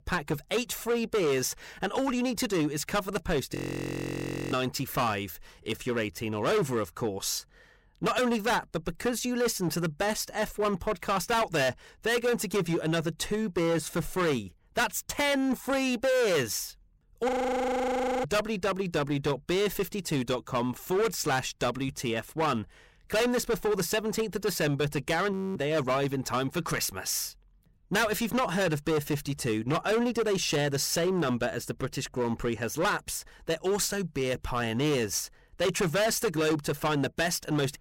pack of eight free beers, and all you need to do is cover the postage if you're 18 or over, of course. Not only that, but because you listen to the best F1 podcast out there, they're going to give you another two beers for free. That's 10 free beers! All www.beer52.com forward slash WTF1. Claim this before the 17th of December to guarantee they arrive in time for Christmas. Now if you've not heard of Beer 52, not only do they share the same number as the British Grand Prix has laps, they're also beer pioneers. They traverse the globe to find the best and most